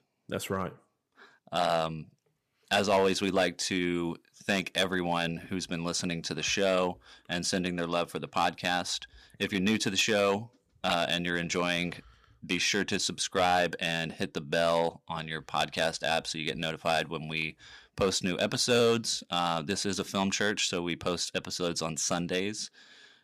That's right. Um as always we'd like to thank everyone who's been listening to the show and sending their love for the podcast if you're new to the show uh, and you're enjoying be sure to subscribe and hit the bell on your podcast app so you get notified when we post new episodes uh, this is a film church so we post episodes on sundays